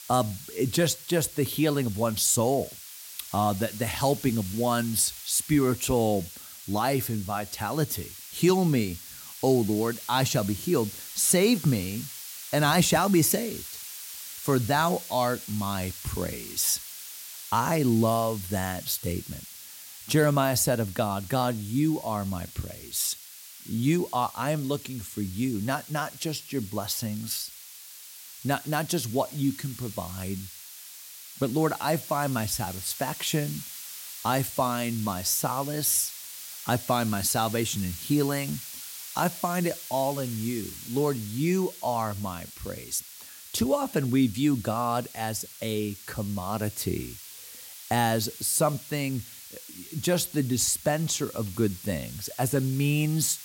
uh, just just the healing of one's soul uh, the, the helping of one's spiritual life and vitality heal me o lord i shall be healed save me and i shall be saved for thou art my praise i love that statement jeremiah said of god god you are my praise you are i am looking for you not, not just your blessings not, not just what you can provide but lord i find my satisfaction i find my solace i find my salvation and healing i find it all in you lord you are my praise too often we view God as a commodity, as something just the dispenser of good things, as a means